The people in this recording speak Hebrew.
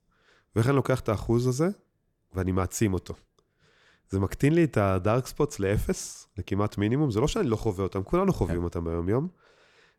ואיך אני לוקח את האחוז הזה, ואני מעצים אותו. זה מקטין לי את הדארק ספוט לאפס, לכמעט מינימום, זה לא שאני לא חווה אותם, כולנו חווים okay. אותם ביום יום mm-hmm.